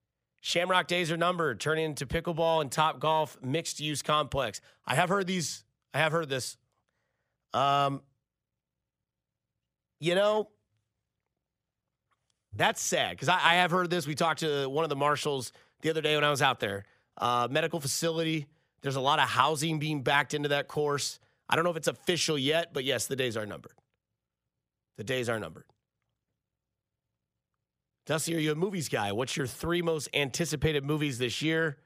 Shamrock days are numbered, turning into pickleball and top golf, mixed use complex. I have heard these. I have heard this. Um, you know, that's sad because I, I have heard this. We talked to one of the marshals the other day when I was out there. Uh, medical facility. There's a lot of housing being backed into that course. I don't know if it's official yet, but yes, the days are numbered. The days are numbered. Dusty, are you a movies guy? What's your three most anticipated movies this year?